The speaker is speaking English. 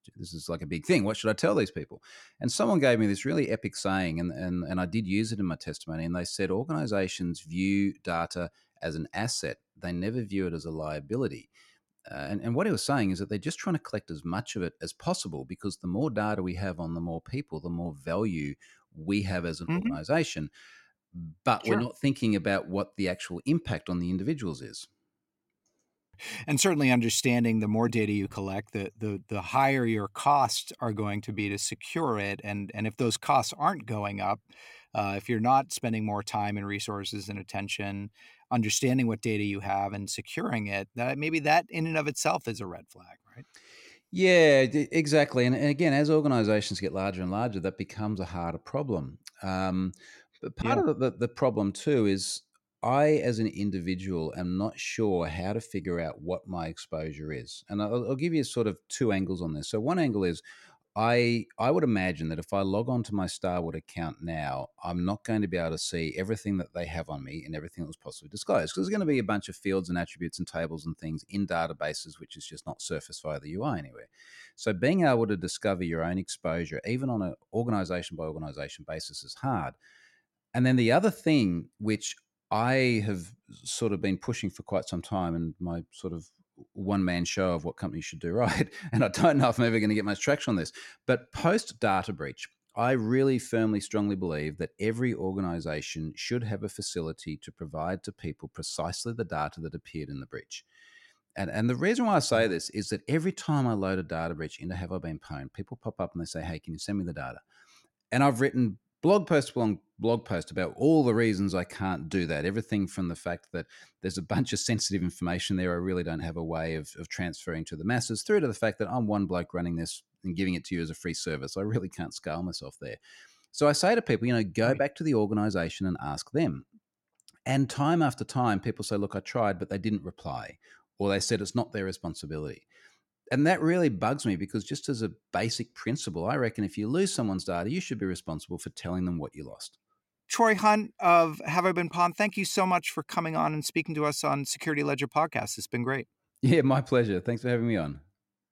this is like a big thing. What should I tell these people? And someone gave me this really epic saying and and, and I did use it in my testimony and they said organizations view data as an asset. They never view it as a liability. Uh, and and what he was saying is that they're just trying to collect as much of it as possible because the more data we have on the more people, the more value we have as an mm-hmm. organization. But sure. we're not thinking about what the actual impact on the individuals is, and certainly understanding the more data you collect, the the, the higher your costs are going to be to secure it. And and if those costs aren't going up, uh, if you're not spending more time and resources and attention understanding what data you have and securing it, that maybe that in and of itself is a red flag, right? Yeah, d- exactly. And again, as organizations get larger and larger, that becomes a harder problem. Um, but part yeah. of the, the problem too is I, as an individual, am not sure how to figure out what my exposure is. And I'll, I'll give you sort of two angles on this. So, one angle is I I would imagine that if I log on to my Starwood account now, I'm not going to be able to see everything that they have on me and everything that was possibly disclosed. Because there's going to be a bunch of fields and attributes and tables and things in databases, which is just not surfaced via the UI anywhere. So, being able to discover your own exposure, even on an organization by organization basis, is hard. And then the other thing, which I have sort of been pushing for quite some time and my sort of one man show of what companies should do right, and I don't know if I'm ever going to get much traction on this, but post data breach, I really firmly strongly believe that every organization should have a facility to provide to people precisely the data that appeared in the breach. And, and the reason why I say this is that every time I load a data breach into Have I Been Pwned, people pop up and they say, Hey, can you send me the data? And I've written. Blog post blog blog post about all the reasons I can't do that. Everything from the fact that there's a bunch of sensitive information there, I really don't have a way of of transferring to the masses through to the fact that I'm one bloke running this and giving it to you as a free service. I really can't scale myself there. So I say to people, you know, go back to the organization and ask them. And time after time, people say, look, I tried, but they didn't reply. Or they said it's not their responsibility. And that really bugs me because, just as a basic principle, I reckon if you lose someone's data, you should be responsible for telling them what you lost. Troy Hunt of Have I Been Pwned, thank you so much for coming on and speaking to us on Security Ledger Podcast. It's been great. Yeah, my pleasure. Thanks for having me on.